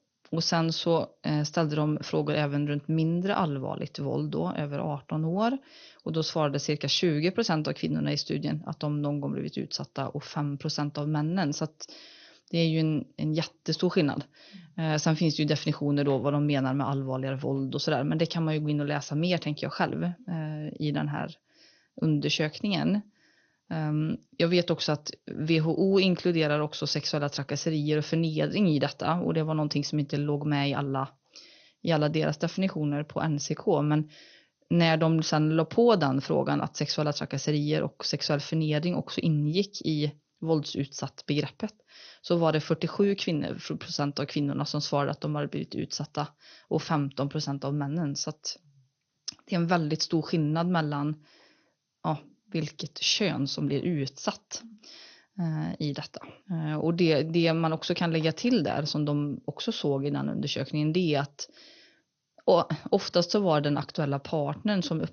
Och Sen så ställde de frågor även runt mindre allvarligt våld, då, över 18 år. Och då svarade cirka 20 av kvinnorna i studien att de någon gång blivit utsatta och 5 av männen, så att det är ju en, en jättestor skillnad. Sen finns det ju definitioner då vad de menar med allvarligare våld och så där. men det kan man ju gå in och läsa mer tänker jag själv, i den här undersökningen. Jag vet också att WHO inkluderar också sexuella trakasserier och förnedring. i detta och Det var något som inte låg med i alla, i alla deras definitioner på NCK. Men när de sedan lade på den frågan att sexuella trakasserier och sexuell förnedring också ingick i våldsutsatt-begreppet så var det 47 kvinnor, av kvinnorna som svarade att de hade blivit utsatta och 15 av männen. så att Det är en väldigt stor skillnad mellan... Ja, vilket kön som blir utsatt eh, i detta. Och det, det man också kan lägga till där, som de också såg i den undersökningen det är att och oftast så var det den aktuella partnern som